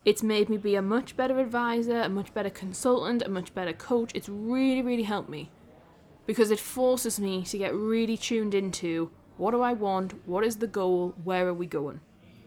it's made me be a much better advisor a much better consultant a much better coach it's really really helped me because it forces me to get really tuned into what do i want what is the goal where are we going